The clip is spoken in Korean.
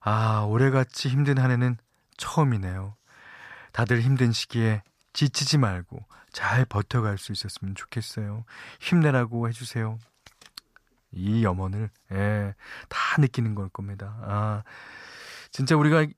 아 올해같이 힘든 한 해는 처음이네요. 다들 힘든 시기에 지치지 말고 잘 버텨갈 수 있었으면 좋겠어요. 힘내라고 해주세요. 이 염원을 네, 다 느끼는 걸 겁니다. 아 진짜 우리가